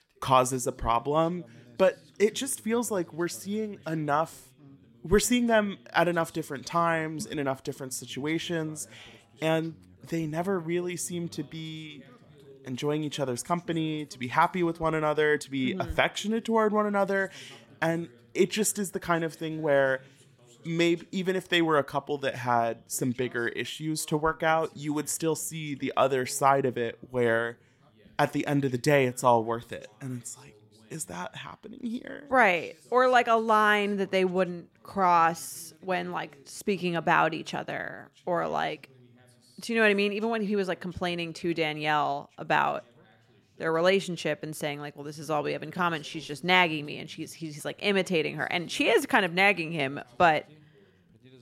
causes a problem but it just feels like we're seeing enough we're seeing them at enough different times in enough different situations and they never really seem to be enjoying each other's company to be happy with one another to be mm-hmm. affectionate toward one another and it just is the kind of thing where maybe even if they were a couple that had some bigger issues to work out you would still see the other side of it where at the end of the day it's all worth it and it's like is that happening here right or like a line that they wouldn't cross when like speaking about each other or like do you know what i mean even when he was like complaining to Danielle about their relationship and saying like well this is all we have in common she's just nagging me and she's he's like imitating her and she is kind of nagging him but